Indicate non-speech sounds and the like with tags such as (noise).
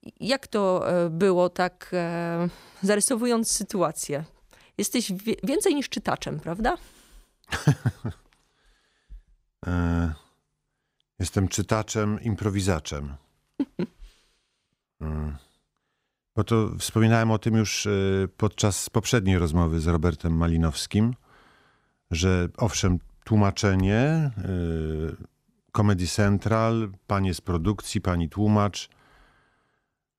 Jak to było tak, zarysowując sytuację? Jesteś więcej niż czytaczem, prawda? (laughs) Jestem czytaczem, improwizaczem. (laughs) Bo to wspominałem o tym już podczas poprzedniej rozmowy z Robertem Malinowskim, że owszem, tłumaczenie Comedy Central, pan z produkcji, pani tłumacz,